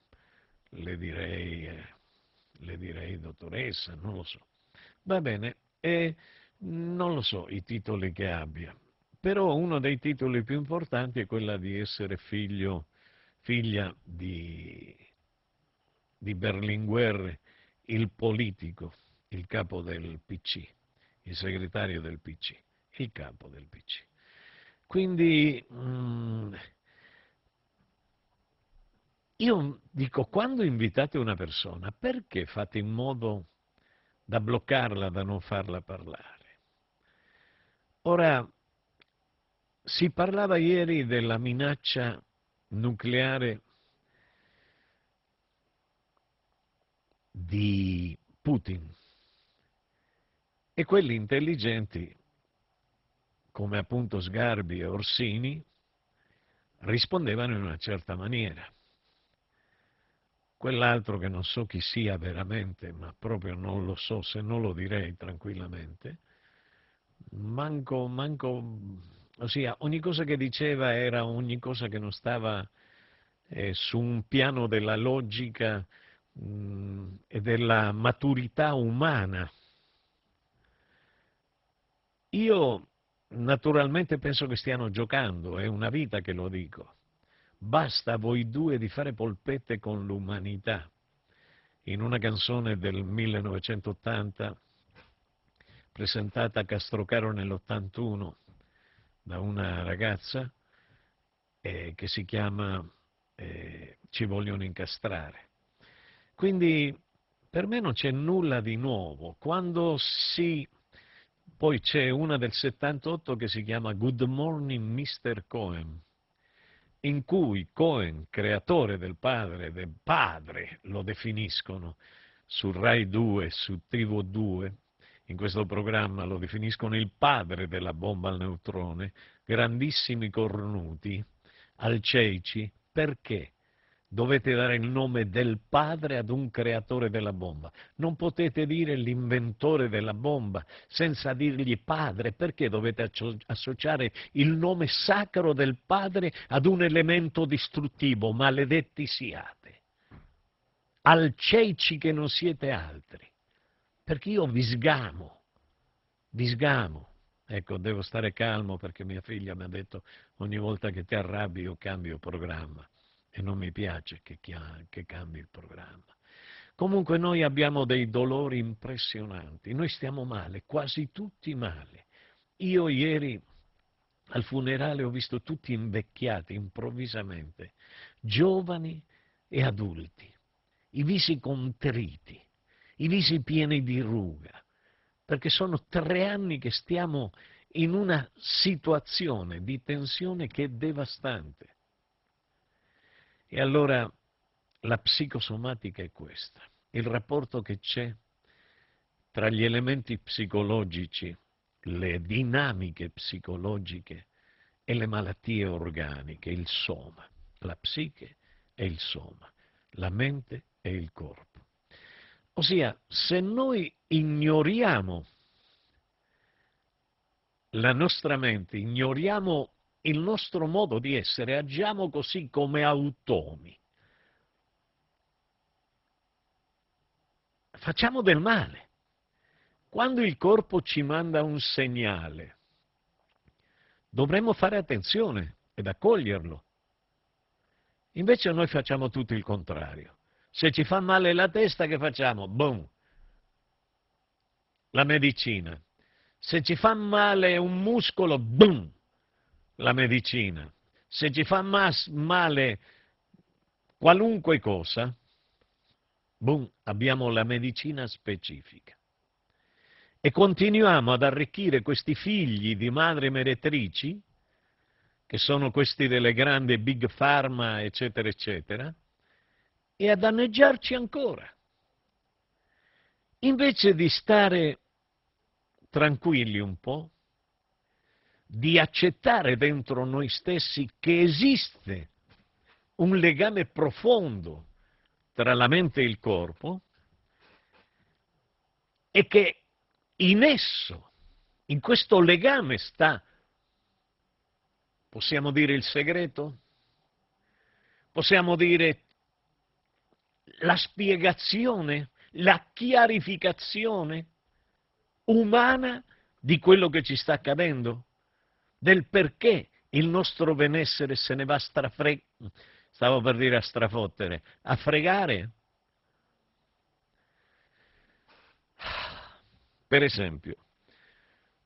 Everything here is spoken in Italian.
le direi le direi dottoressa non lo so va bene e non lo so i titoli che abbia però uno dei titoli più importanti è quella di essere figlio figlia di, di berlinguerre il politico il capo del pc il segretario del pc il capo del pc quindi mh, io dico, quando invitate una persona, perché fate in modo da bloccarla, da non farla parlare? Ora, si parlava ieri della minaccia nucleare di Putin e quelli intelligenti, come appunto Sgarbi e Orsini, rispondevano in una certa maniera quell'altro che non so chi sia veramente, ma proprio non lo so se non lo direi tranquillamente, manco, manco, ossia, ogni cosa che diceva era ogni cosa che non stava eh, su un piano della logica mh, e della maturità umana. Io naturalmente penso che stiano giocando, è una vita che lo dico. Basta voi due di fare polpette con l'umanità. In una canzone del 1980 presentata a Castrocaro nell'81 da una ragazza eh, che si chiama eh, Ci vogliono incastrare. Quindi per me non c'è nulla di nuovo. Quando si... Poi c'è una del 78 che si chiama Good Morning Mr. Cohen. In cui Cohen, creatore del padre, del padre lo definiscono su Rai 2, su Tivo 2, in questo programma lo definiscono il padre della bomba al neutrone, grandissimi cornuti, alceici, perché. Dovete dare il nome del padre ad un creatore della bomba. Non potete dire l'inventore della bomba senza dirgli padre, perché dovete associare il nome sacro del padre ad un elemento distruttivo, maledetti siate, alceici che non siete altri. Perché io visgamo, visgamo. Ecco, devo stare calmo perché mia figlia mi ha detto ogni volta che ti arrabbi io cambio programma. E non mi piace che cambi il programma. Comunque, noi abbiamo dei dolori impressionanti. Noi stiamo male, quasi tutti male. Io, ieri al funerale, ho visto tutti invecchiati improvvisamente: giovani e adulti, i visi contriti, i visi pieni di ruga. Perché sono tre anni che stiamo in una situazione di tensione che è devastante. E allora la psicosomatica è questa, il rapporto che c'è tra gli elementi psicologici, le dinamiche psicologiche e le malattie organiche, il soma, la psiche e il soma, la mente e il corpo. Ossia, se noi ignoriamo la nostra mente, ignoriamo il nostro modo di essere, agiamo così come automi. Facciamo del male. Quando il corpo ci manda un segnale, dovremmo fare attenzione ed accoglierlo. Invece noi facciamo tutto il contrario. Se ci fa male la testa, che facciamo? Bum. La medicina. Se ci fa male un muscolo, bum la medicina se ci fa mas- male qualunque cosa boom, abbiamo la medicina specifica e continuiamo ad arricchire questi figli di madre meretrici che sono questi delle grandi big pharma eccetera eccetera e a danneggiarci ancora invece di stare tranquilli un po di accettare dentro noi stessi che esiste un legame profondo tra la mente e il corpo e che in esso, in questo legame sta, possiamo dire, il segreto, possiamo dire la spiegazione, la chiarificazione umana di quello che ci sta accadendo. Del perché il nostro benessere se ne va a strafregare, stavo per dire a strafottere, a fregare? Per esempio,